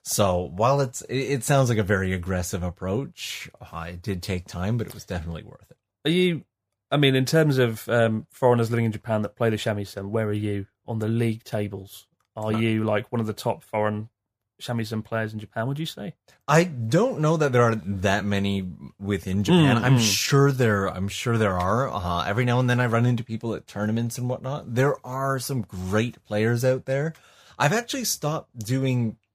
So while it's it sounds like a very aggressive approach, it did take time, but it was definitely worth it. Are you? I mean, in terms of um, foreigners living in Japan that play the shamisen, where are you on the league tables? Are Uh you like one of the top foreign? Shamisen players in Japan? Would you say? I don't know that there are that many within Japan. Mm. I'm sure there. I'm sure there are. uh uh-huh. Every now and then, I run into people at tournaments and whatnot. There are some great players out there. I've actually stopped doing